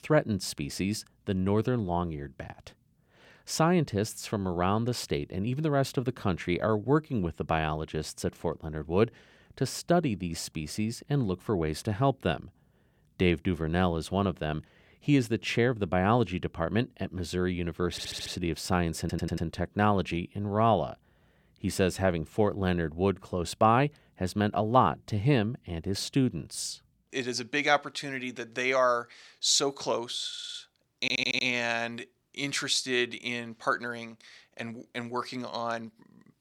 threatened species the northern long-eared bat scientists from around the state and even the rest of the country are working with the biologists at fort leonard wood to study these species and look for ways to help them dave duvernel is one of them. He is the chair of the biology department at Missouri University of Science and Technology in Rolla. He says having Fort Leonard Wood close by has meant a lot to him and his students. It is a big opportunity that they are so close and interested in partnering and, and working on